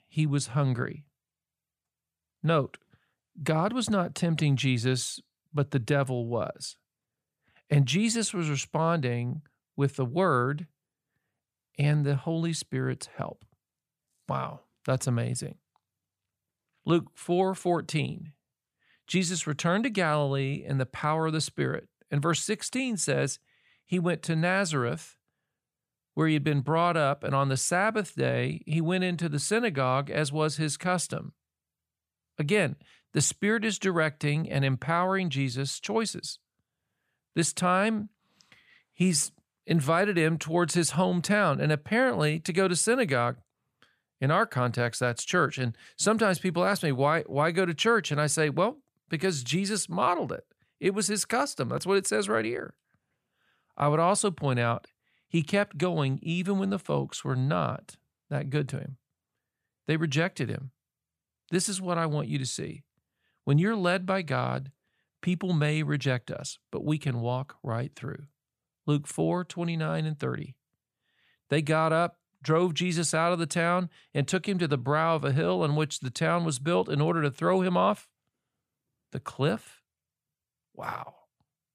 he was hungry. Note, God was not tempting Jesus, but the devil was. And Jesus was responding with the word and the Holy Spirit's help. Wow, that's amazing. Luke four fourteen. Jesus returned to Galilee in the power of the Spirit. And verse sixteen says he went to Nazareth, where he had been brought up, and on the Sabbath day he went into the synagogue as was his custom. Again, the Spirit is directing and empowering Jesus' choices. This time he's invited him towards his hometown and apparently to go to synagogue. In our context, that's church. And sometimes people ask me, why, why go to church? And I say, well, because Jesus modeled it. It was his custom. That's what it says right here. I would also point out, he kept going even when the folks were not that good to him. They rejected him. This is what I want you to see. When you're led by God, people may reject us, but we can walk right through. Luke 4 29 and 30. They got up. Drove Jesus out of the town and took him to the brow of a hill on which the town was built in order to throw him off the cliff? Wow.